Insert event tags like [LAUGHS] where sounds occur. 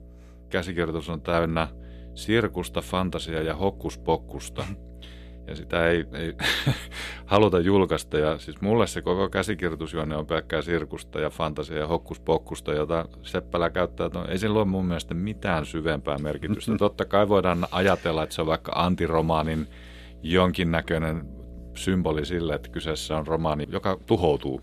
käsikirjoitus on täynnä sirkusta, fantasiaa ja hokkuspokkusta. Ja sitä ei, ei [LAUGHS] haluta julkaista. Ja siis mulle se koko käsikirjoitus, on pelkkää sirkusta ja fantasia ja hokkuspokkusta, jota Seppälä käyttää. ei sillä ole mun mielestä mitään syvempää merkitystä. [LAUGHS] Totta kai voidaan ajatella, että se on vaikka antiromaanin jonkinnäköinen symboli sille, että kyseessä on romaani, joka tuhoutuu.